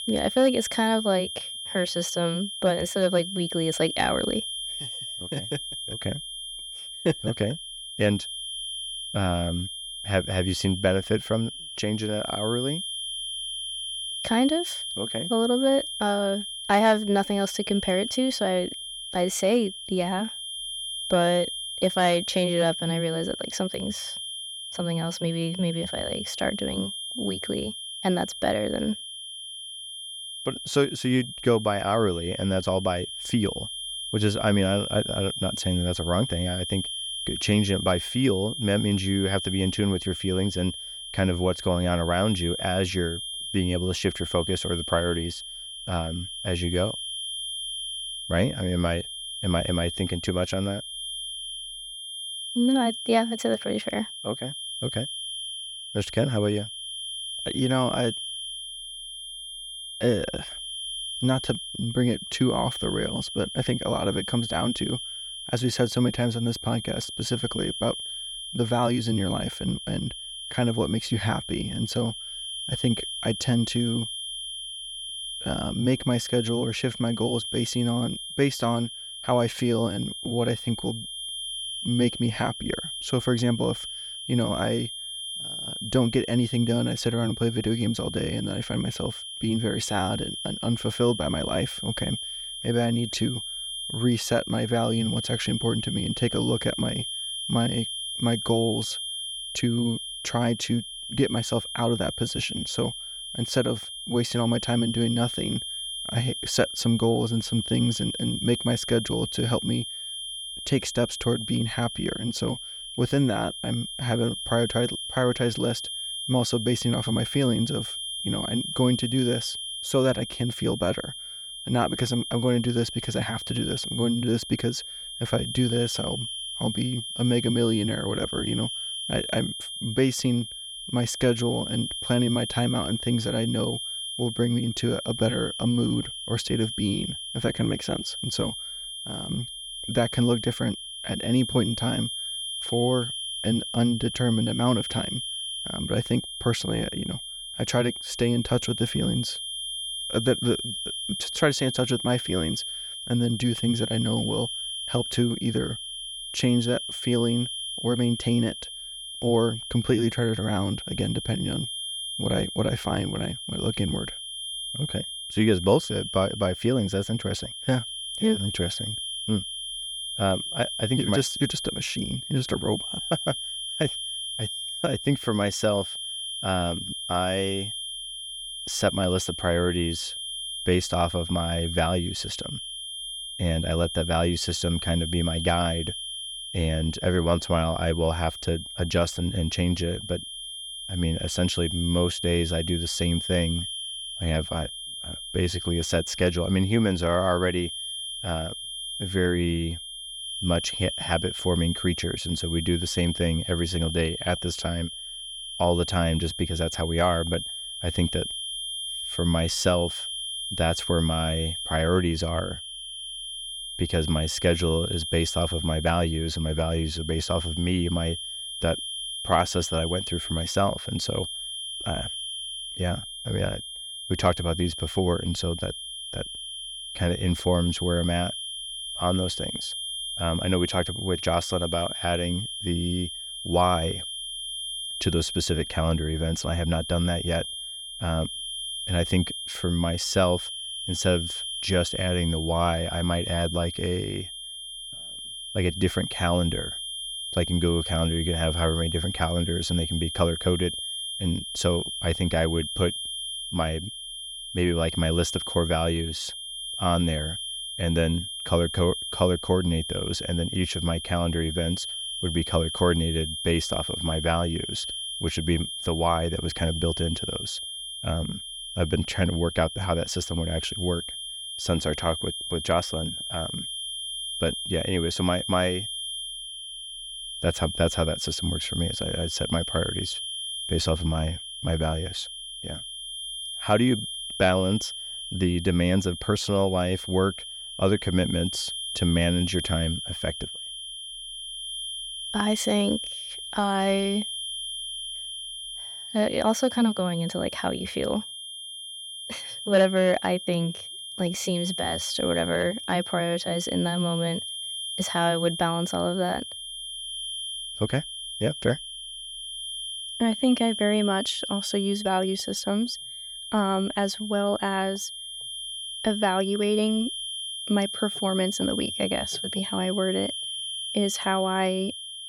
Yeah, I feel like it's kind of like her system, but instead of like weekly, it's like hourly. okay. Okay. okay. And um have have you seen benefit from changing it hourly? Kind of. Okay. A little bit. Uh I have nothing else to compare it to, so I I say yeah. But if I change it up and I realize that like something's something else, maybe maybe if I like start doing weekly and that's better than but so so you'd go by hourly and that's all by feel? Which is, I mean, I, I, I'm not saying that that's a wrong thing. I think changing it by feel that means you have to be in tune with your feelings and kind of what's going on around you as you're being able to shift your focus or the priorities um, as you go. Right? I mean, am I am I am I thinking too much on that? No, I, yeah, I'd say that's pretty fair. Okay, okay, Mr. Ken, how about you? You know, I. Uh, not to bring it too off the rails, but I think a lot of it comes down to, as we said so many times on this podcast, specifically about the values in your life and, and kind of what makes you happy. And so I think I tend to uh, make my schedule or shift my goals basing on based on how I feel and what I think will make me happier. So for example, if, you know, I, uh, don't get anything done. I sit around and play video games all day. And then I find myself being very sad and, and unfulfilled by my life. Okay. Maybe I need to reset my value and what's actually important to me and take a look at my, my, my goals to try to get myself out of that position. So instead of wasting all my time and doing nothing, I set some goals and some things and, and make my schedule to help me take steps toward being happier. And so Within that, I'm having a prioritized, prioritized list. I'm also basing it off of my feelings of, you know, I'm going to do this so that I can feel better and not because I'm, I'm going to do this because I have to do this. I'm going to do this because if I do this, I'll I'll be a mega millionaire or whatever. You know, I, I'm basing my schedule and planning my time out and things that I know will bring me into a, a better a mood or state of being, if that can make sense. And so um, that can look different at any point in time. For an undetermined amount of time, um, but I think personally, you know, I try to stay in touch with the feelings, uh, that try to stay in touch with my feelings, and then do things that I know will help to either change that feeling or maintain it, or completely turn it around again, depending on what I what I find when I, when I look inward. Okay, so you guys both said by, by feelings. That's interesting. Yeah, yeah, interesting. Um, I, I think you're, my, just, you're just a machine, you're just a robot. I, I I think for myself, um, I set my list of priorities based off of my value system, and I let that value system kind of be my guide. And every once in a while, I will have to adjust and, and change it. But I mean, essentially, most days I do the same thing. I have I uh, basically a set schedule. I mean, humans are already uh, very much habit forming creatures, and so we do the same thing every single day at this time, all the time, just because that's how we are. But I think that for myself, that's where my priorities are, because my schedule is based off of my values, and my values are based off of me. My that process that I went through for myself, and so, uh, yeah. I mean, I, we talked about these before, and so that that kind of informs where I'm at on those things. Um, i know we talked with jocelyn about adding the why to those specific calendar events and i have not done that yet um, and i think for myself instead of just adding the why i might add like a like a different calendar like in google calendar you can have however many different calendars and they can be color coded and so i think i would put my maybe like my list of core values on there and then color co- color coordinate those and then each of my calendar events would be color coordinated based off of my values, which would be the why that was kind of built into those. Um, I've been trying to work out how that system would actually work since our talk with, with Jocelyn. Um, but yeah, anyway, so my, my that's how that's how that system works for me is I, I set my priorities based off of my my values. Yeah. How do you balance the demands of personal life work, other commitments to manage your time effectively. i think i also kind of going into like how you feel. whatever i think like seems best or whatever i prioritize in that moment is how i would balance all of that. okay. yeah, fair. i think i very much also use value systems um, as well as evaluating my performance in the week i guess would be how i word it is how i